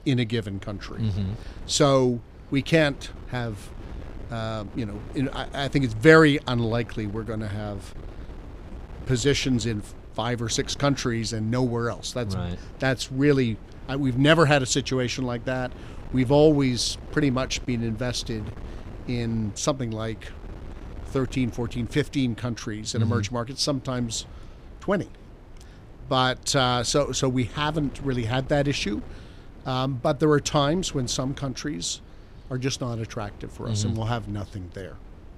in a given country. Mm-hmm. So we can't have, uh, you know, in, I, I think it's very unlikely we're going to have positions in. Five or six countries and nowhere else. That's right. that's really, I, we've never had a situation like that. We've always pretty much been invested in something like 13, 14, 15 countries in mm-hmm. emerging markets, sometimes 20. But uh, so, so we haven't really had that issue. Um, but there are times when some countries are just not attractive for us mm-hmm. and we'll have nothing there.